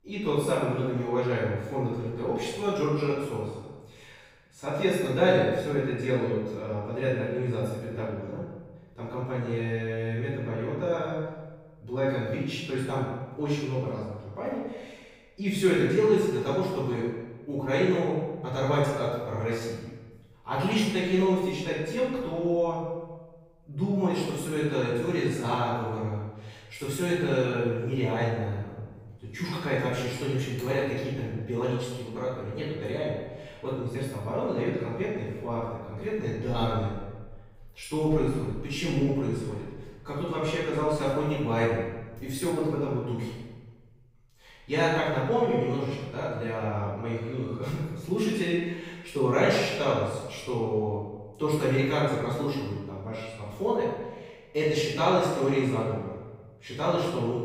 и тот самый многонеуважаемый фонд открытого общества Джорджа Сороса. Соответственно, далее все это делают подрядные организации Пентагона, там компания MetaBayota, Black, and Witch, то есть там очень много разных компаний. И все это делается для того, чтобы Украину оторвать от России. Отлично такие новости читать тем, кто. Думает, что все это теория заговора, что все это нереально, что чушь какая-то вообще, что не вообще говорят, какие-то биологические лаборатории. Нет, это реально. Вот Министерство обороны дает конкретные факты, конкретные данные: что происходит, почему происходит, как тут вообще оказался охотник Байден? И все вот в этом духе. Я так напомню, немножечко, да, для моих юных слушателей, что раньше считалось, что то, что американцы прослушивают там ваши смартфоны, это считалось теорией заговора. Считалось, что